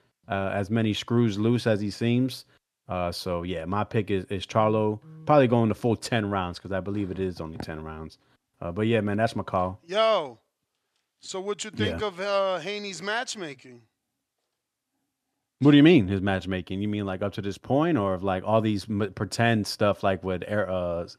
uh, as many screws loose as he seems. Uh, so yeah, my pick is is Charlo, probably going the full 10 rounds, cause I believe it is only 10 rounds. Uh, but yeah, man, that's my call. Yo, so what you think yeah. of uh, Haney's matchmaking? What do you mean, his matchmaking? You mean like up to this point or of like all these pretend stuff like with er-